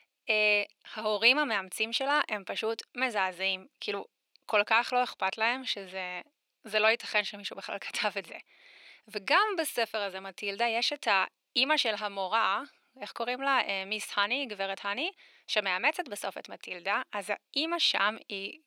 ההורים המאמצים שלה הם פשוט מזעזעים, כאילו, כל כך לא אכפת להם, שזה לא ייתכן שמישהו בכלל כתב את זה. וגם בספר הזה, מטילדה, יש את ה... אימא של המורה, איך קוראים לה? מיס uh, הני, גברת הני, שמאמצת בסוף את מטילדה, אז האימא שם היא